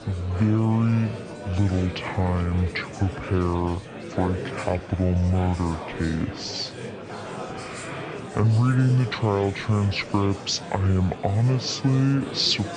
very little time to prepare for a capital murder case. And reading the trial transcripts, I am honestly